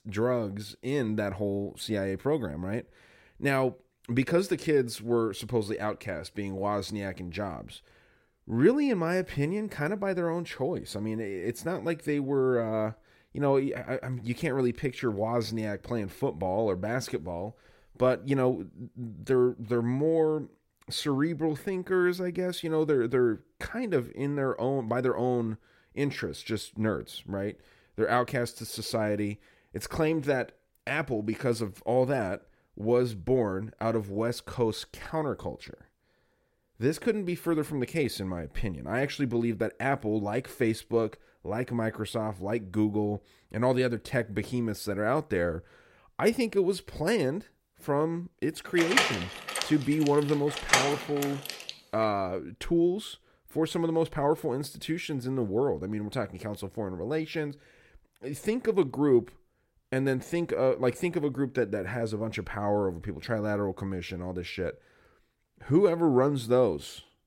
drugs in that whole CIA program, right? Now, because the kids were supposedly outcast being Wozniak and Jobs really in my opinion kind of by their own choice i mean it's not like they were uh, you know I, I, you can't really picture wozniak playing football or basketball but you know they're, they're more cerebral thinkers i guess you know they're, they're kind of in their own by their own interests just nerds right they're outcasts to society it's claimed that apple because of all that was born out of west coast counterculture this couldn't be further from the case in my opinion i actually believe that apple like facebook like microsoft like google and all the other tech behemoths that are out there i think it was planned from its creation to be one of the most powerful uh, tools for some of the most powerful institutions in the world i mean we're talking council of foreign relations think of a group and then think of, like think of a group that, that has a bunch of power over people trilateral commission all this shit Whoever runs those,